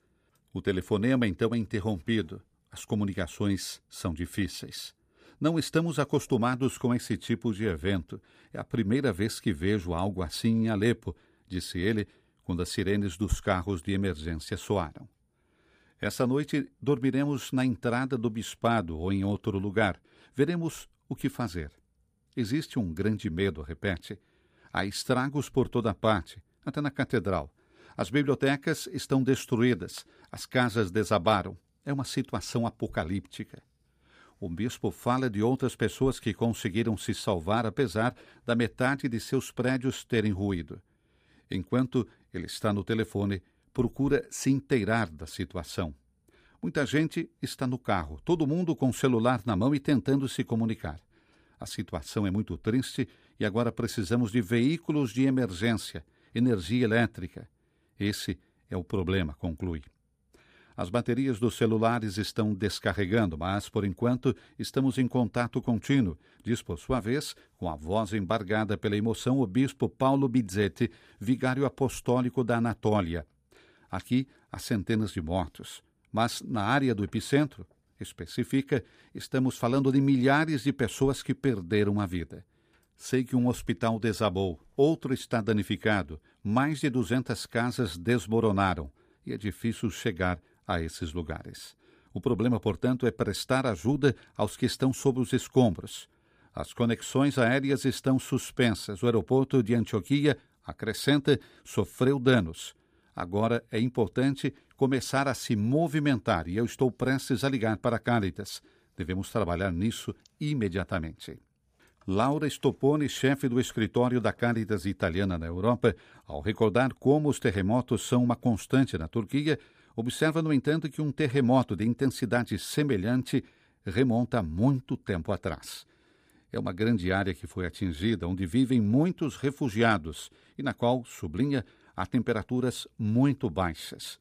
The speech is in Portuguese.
O telefonema então é interrompido, as comunicações são difíceis. Não estamos acostumados com esse tipo de evento, é a primeira vez que vejo algo assim em Alepo, disse ele quando as sirenes dos carros de emergência soaram. Essa noite dormiremos na entrada do bispado ou em outro lugar, veremos o que fazer. Existe um grande medo, repete. Há estragos por toda a parte, até na catedral. As bibliotecas estão destruídas. As casas desabaram. É uma situação apocalíptica. O bispo fala de outras pessoas que conseguiram se salvar apesar da metade de seus prédios terem ruído. Enquanto ele está no telefone. Procura se inteirar da situação. Muita gente está no carro, todo mundo com o celular na mão e tentando se comunicar. A situação é muito triste e agora precisamos de veículos de emergência, energia elétrica. Esse é o problema, conclui. As baterias dos celulares estão descarregando, mas por enquanto estamos em contato contínuo, diz por sua vez, com a voz embargada pela emoção, o bispo Paulo Bizetti, vigário apostólico da Anatólia. Aqui há centenas de mortos, mas na área do epicentro, especifica, estamos falando de milhares de pessoas que perderam a vida. Sei que um hospital desabou, outro está danificado, mais de 200 casas desmoronaram e é difícil chegar a esses lugares. O problema, portanto, é prestar ajuda aos que estão sob os escombros. As conexões aéreas estão suspensas, o aeroporto de Antioquia, acrescenta, sofreu danos. Agora é importante começar a se movimentar e eu estou prestes a ligar para Cáritas. Devemos trabalhar nisso imediatamente. Laura Stoponi, chefe do Escritório da Cáritas Italiana na Europa, ao recordar como os terremotos são uma constante na Turquia, observa, no entanto, que um terremoto de intensidade semelhante remonta a muito tempo atrás. É uma grande área que foi atingida, onde vivem muitos refugiados e na qual, sublinha a temperaturas muito baixas,